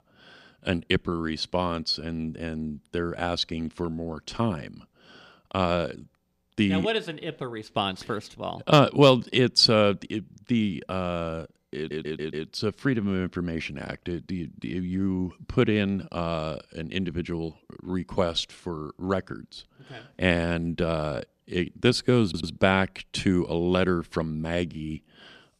an ipa response and and they're asking for more time uh the Now what is an ipa response first of all? Uh, well it's uh it, the uh, it's a Freedom of Information Act. It, you, you put in uh, an individual request for records. Okay. And uh, it, this goes back to a letter from Maggie